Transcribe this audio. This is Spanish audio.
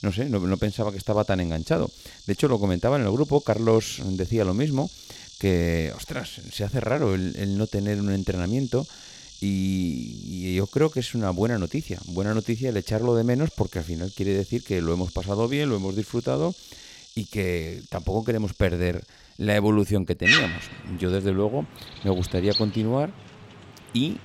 no sé, no, no pensaba que estaba tan enganchado. De hecho, lo comentaba en el grupo, Carlos decía lo mismo, que ostras, se hace raro el, el no tener un entrenamiento. Y yo creo que es una buena noticia. Buena noticia el echarlo de menos porque al final quiere decir que lo hemos pasado bien, lo hemos disfrutado y que tampoco queremos perder la evolución que teníamos. Yo desde luego me gustaría continuar y